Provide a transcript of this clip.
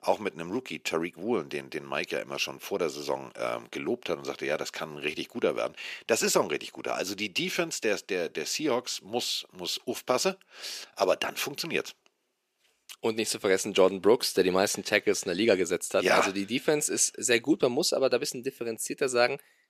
Auch mit einem Rookie Tariq Woolen, den den Mike ja immer schon vor der Saison ähm, gelobt hat und sagte, ja, das kann ein richtig guter werden. Das ist auch ein richtig guter. Also die Defense der, der, der Seahawks muss, muss aufpassen, aber dann funktioniert. Und nicht zu vergessen Jordan Brooks, der die meisten Tackles in der Liga gesetzt hat. Ja. Also die Defense ist sehr gut. Man muss aber da ein bisschen differenzierter sagen,